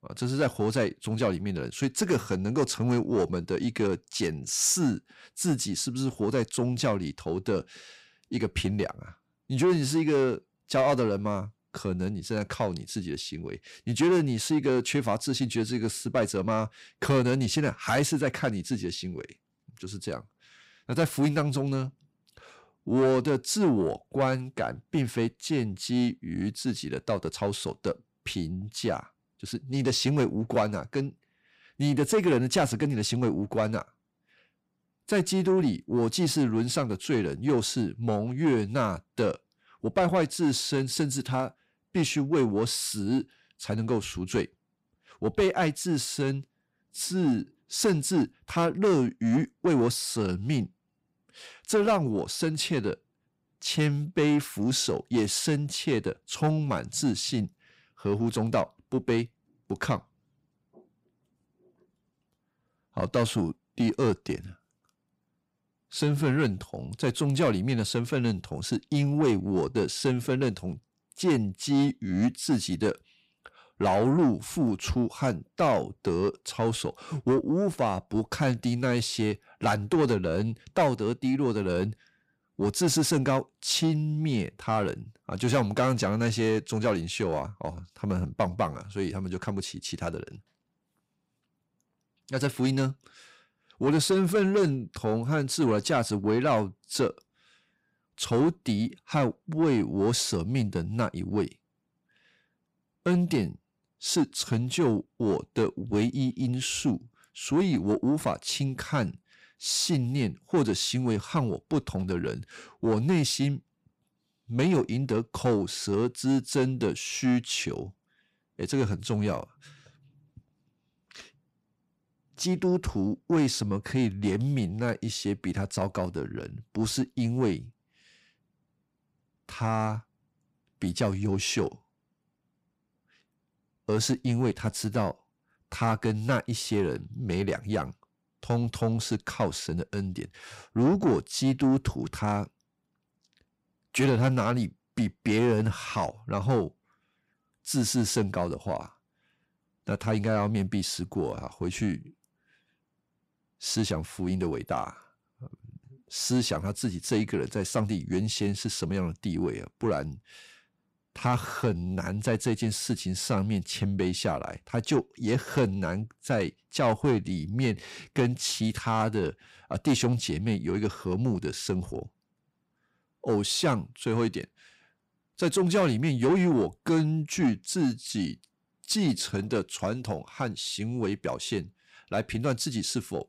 啊，这是在活在宗教里面的人，所以这个很能够成为我们的一个检视自己是不是活在宗教里头的一个凭量啊。你觉得你是一个骄傲的人吗？可能你正在靠你自己的行为，你觉得你是一个缺乏自信，觉得是一个失败者吗？可能你现在还是在看你自己的行为，就是这样。那在福音当中呢？我的自我观感并非建基于自己的道德操守的评价，就是你的行为无关啊，跟你的这个人的价值跟你的行为无关啊。在基督里，我既是沦丧的罪人，又是蒙悦纳的。我败坏自身，甚至他。必须为我死才能够赎罪。我被爱至深，至甚至他乐于为我舍命，这让我深切的谦卑俯首，也深切的充满自信，合乎中道，不卑不亢。好，倒数第二点，身份认同，在宗教里面的身份认同，是因为我的身份认同。建基于自己的劳碌付出和道德操守，我无法不看低那些懒惰的人、道德低落的人。我自视甚高，轻蔑他人啊！就像我们刚刚讲的那些宗教领袖啊，哦，他们很棒棒啊，所以他们就看不起其他的人。那在福音呢？我的身份认同和自我的价值围绕着。仇敌还为我舍命的那一位，恩典是成就我的唯一因素，所以我无法轻看信念或者行为和我不同的人。我内心没有赢得口舌之争的需求，哎，这个很重要。基督徒为什么可以怜悯那一些比他糟糕的人？不是因为。他比较优秀，而是因为他知道他跟那一些人没两样，通通是靠神的恩典。如果基督徒他觉得他哪里比别人好，然后自视甚高的话，那他应该要面壁思过啊，回去思想福音的伟大。思想他自己这一个人在上帝原先是什么样的地位啊？不然他很难在这件事情上面谦卑下来，他就也很难在教会里面跟其他的啊弟兄姐妹有一个和睦的生活。偶像最后一点，在宗教里面，由于我根据自己继承的传统和行为表现来评断自己是否